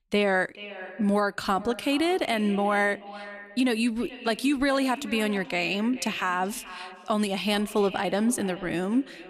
they're more complicated and more you know you re- like you really have to be on your game to have only a handful of items in the room